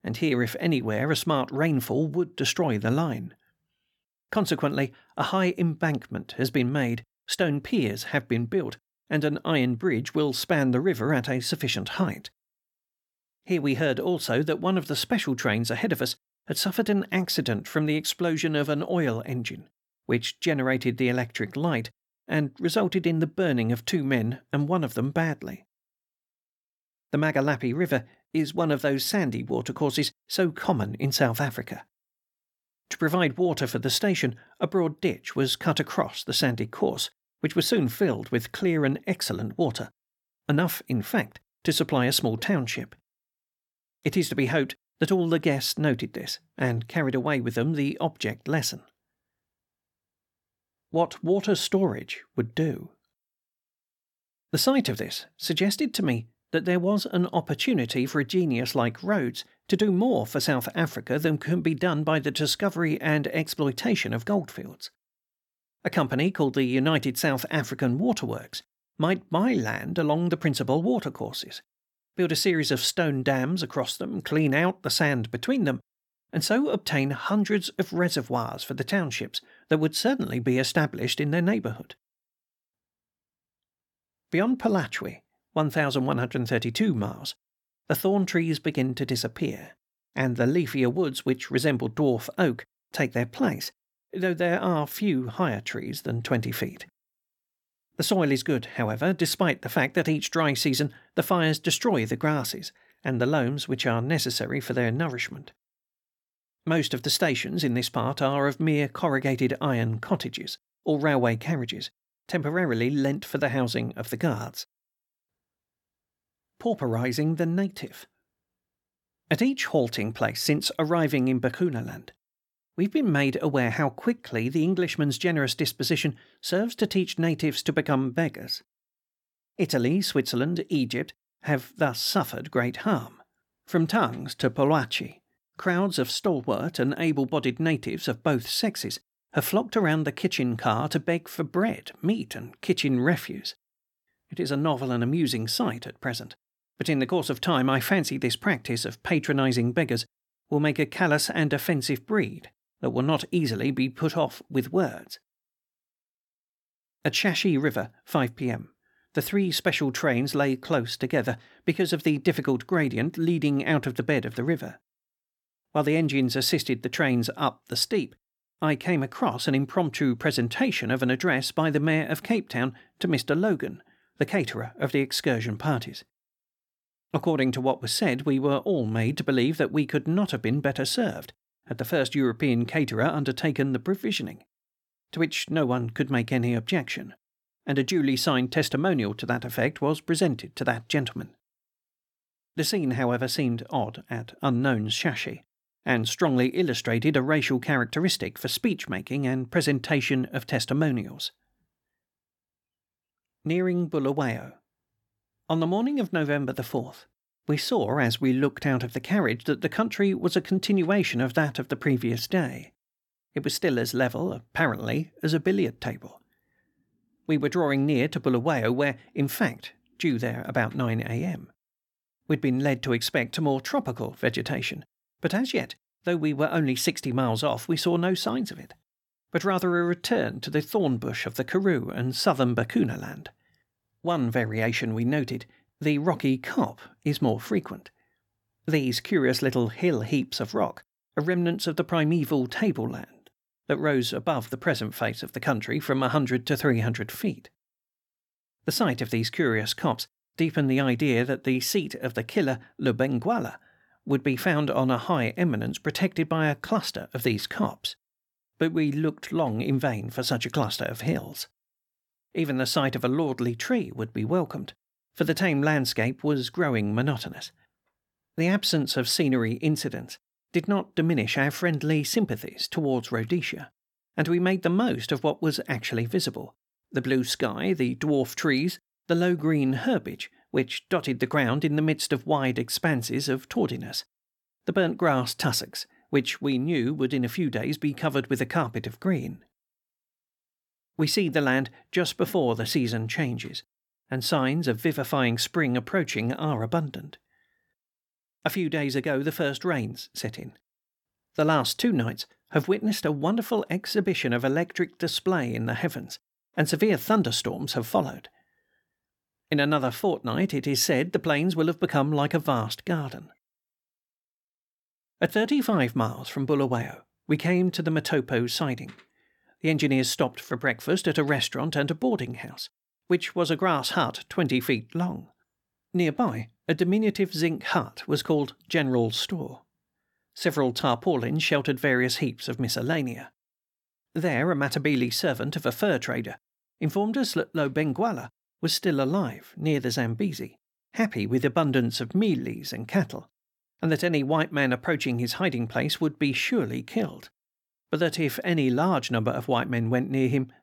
and here if anywhere a smart rainfall would destroy the line Consequently, a high embankment has been made, stone piers have been built, and an iron bridge will span the river at a sufficient height. Here we heard also that one of the special trains ahead of us had suffered an accident from the explosion of an oil engine, which generated the electric light and resulted in the burning of two men and one of them badly. The Magalapi River is one of those sandy watercourses so common in South Africa. To provide water for the station, a broad ditch was cut across the sandy course, which was soon filled with clear and excellent water, enough, in fact, to supply a small township. It is to be hoped that all the guests noted this and carried away with them the object lesson. What water storage would do. The sight of this suggested to me that there was an opportunity for a genius like Rhodes to do more for South Africa than could be done by the discovery and exploitation of goldfields. A company called the United South African Waterworks might buy land along the principal watercourses, build a series of stone dams across them, clean out the sand between them, and so obtain hundreds of reservoirs for the townships that would certainly be established in their neighbourhood. Beyond Palachwi 1,132 miles, the thorn trees begin to disappear, and the leafier woods, which resemble dwarf oak, take their place, though there are few higher trees than 20 feet. The soil is good, however, despite the fact that each dry season the fires destroy the grasses and the loams which are necessary for their nourishment. Most of the stations in this part are of mere corrugated iron cottages or railway carriages temporarily lent for the housing of the guards. Pauperizing the native. At each halting place since arriving in Bakunaland, we've been made aware how quickly the Englishman's generous disposition serves to teach natives to become beggars. Italy, Switzerland, Egypt have thus suffered great harm. From Tangs to Polochi, crowds of stalwart and able bodied natives of both sexes have flocked around the kitchen car to beg for bread, meat, and kitchen refuse. It is a novel and amusing sight at present. But in the course of time, I fancy this practice of patronizing beggars will make a callous and offensive breed that will not easily be put off with words. At Chashi River, 5 p.m., the three special trains lay close together because of the difficult gradient leading out of the bed of the river. While the engines assisted the trains up the steep, I came across an impromptu presentation of an address by the mayor of Cape Town to Mr. Logan, the caterer of the excursion parties. According to what was said, we were all made to believe that we could not have been better served had the first European caterer undertaken the provisioning, to which no one could make any objection, and a duly signed testimonial to that effect was presented to that gentleman. The scene, however, seemed odd at Unknown's Shashi, and strongly illustrated a racial characteristic for speech making and presentation of testimonials. Nearing Bulawayo. On the morning of November the fourth, we saw, as we looked out of the carriage, that the country was a continuation of that of the previous day. It was still as level, apparently, as a billiard table. We were drawing near to Bulawayo, where, in fact, due there about nine a.m., we had been led to expect a more tropical vegetation. But as yet, though we were only sixty miles off, we saw no signs of it, but rather a return to the thorn bush of the Karoo and Southern Bakuna land. One variation we noted, the rocky cop is more frequent. These curious little hill heaps of rock are remnants of the primeval tableland that rose above the present face of the country from 100 to 300 feet. The sight of these curious cops deepened the idea that the seat of the killer Lubengwala would be found on a high eminence protected by a cluster of these cops. But we looked long in vain for such a cluster of hills. Even the sight of a lordly tree would be welcomed, for the tame landscape was growing monotonous. The absence of scenery incidents did not diminish our friendly sympathies towards Rhodesia, and we made the most of what was actually visible the blue sky, the dwarf trees, the low green herbage which dotted the ground in the midst of wide expanses of tawdiness, the burnt grass tussocks which we knew would in a few days be covered with a carpet of green. We see the land just before the season changes, and signs of vivifying spring approaching are abundant. A few days ago, the first rains set in. The last two nights have witnessed a wonderful exhibition of electric display in the heavens, and severe thunderstorms have followed. In another fortnight, it is said, the plains will have become like a vast garden. At 35 miles from Bulawayo, we came to the Matopo siding. The engineers stopped for breakfast at a restaurant and a boarding house, which was a grass hut twenty feet long. Nearby, a diminutive zinc hut was called General Store. Several tarpaulins sheltered various heaps of miscellanea. There, a Matabele servant of a fur trader informed us that Lobengwala was still alive near the Zambezi, happy with abundance of mealies and cattle, and that any white man approaching his hiding place would be surely killed. That if any large number of white men went near him,